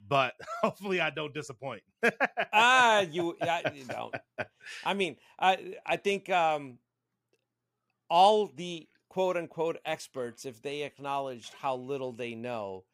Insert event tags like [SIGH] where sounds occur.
but hopefully I don't disappoint. [LAUGHS] uh, you, ah, yeah, you don't. I mean, I, I think um, all the. "Quote unquote experts, if they acknowledged how little they know,